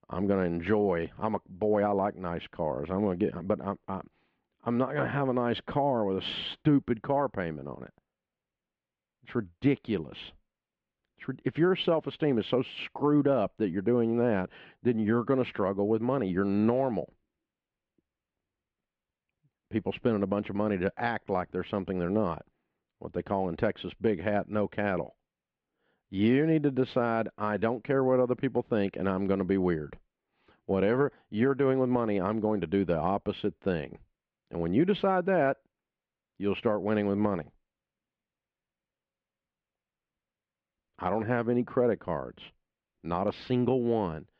I'm gonna enjoy. I'm a boy. I like nice cars. I'm gonna get, but I'm I'm not gonna have a nice car with a stupid car payment on it. It's ridiculous. It's, if your self esteem is so screwed up that you're doing that, then you're gonna struggle with money. You're normal people spending a bunch of money to act like they're something they're not. What they call in Texas, big hat, no cattle. You need to decide I don't care what other people think and I'm going to be weird. Whatever you're doing with money, I'm going to do the opposite thing. And when you decide that, you'll start winning with money. I don't have any credit cards. Not a single one.